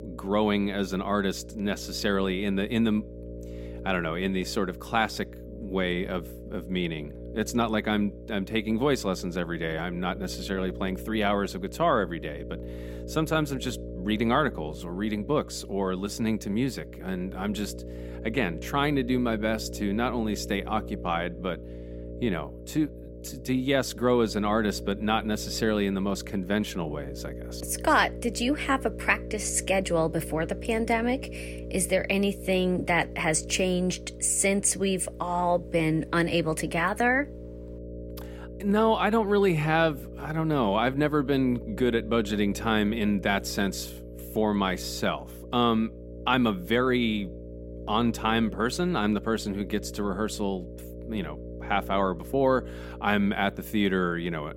growing as an artist necessarily in the in the I don't know in the sort of classic way of of meaning it's not like i'm I'm taking voice lessons every day. I'm not necessarily playing three hours of guitar every day, but sometimes I'm just reading articles or reading books or listening to music, and I'm just again trying to do my best to not only stay occupied but you know to, to to yes grow as an artist but not necessarily in the most conventional ways i guess scott did you have a practice schedule before the pandemic is there anything that has changed since we've all been unable to gather no i don't really have i don't know i've never been good at budgeting time in that sense for myself um i'm a very on time person i'm the person who gets to rehearsal you know half hour before i'm at the theater you know